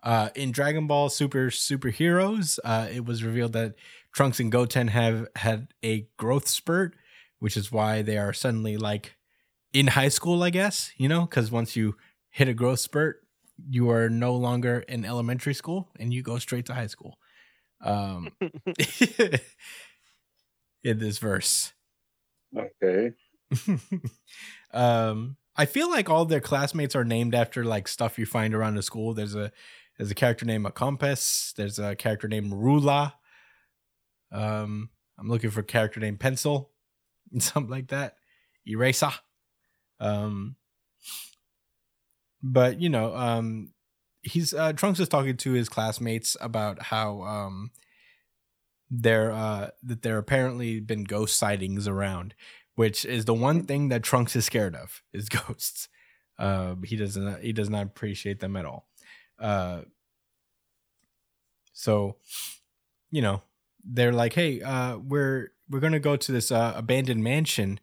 Uh, in Dragon Ball Super Super Heroes, uh, it was revealed that Trunks and Goten have had a growth spurt, which is why they are suddenly like in high school. I guess you know because once you hit a growth spurt, you are no longer in elementary school and you go straight to high school. Um, in this verse, okay. um, I feel like all their classmates are named after like stuff you find around the school. There's a there's a character named a compass. There's a character named Rula. Um, I'm looking for a character named Pencil, and something like that, Eraser. Um, but you know, um, he's uh, Trunks is talking to his classmates about how um, there uh that there have apparently been ghost sightings around, which is the one thing that Trunks is scared of is ghosts. Um, uh, he doesn't he does not appreciate them at all. Uh, so, you know. They're like, hey, uh, we're we're gonna go to this uh, abandoned mansion